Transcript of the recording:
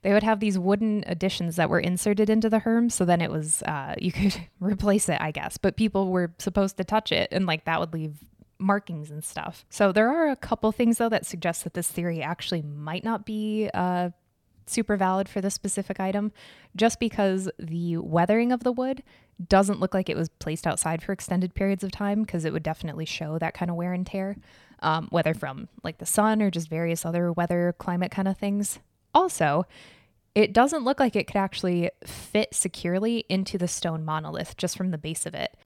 They would have these wooden additions that were inserted into the Herm, so then it was uh you could replace it, I guess. But people were supposed to touch it and like that would leave markings and stuff. So there are a couple things though that suggest that this theory actually might not be uh Super valid for this specific item just because the weathering of the wood doesn't look like it was placed outside for extended periods of time because it would definitely show that kind of wear and tear, um, whether from like the sun or just various other weather, climate kind of things. Also, it doesn't look like it could actually fit securely into the stone monolith just from the base of it.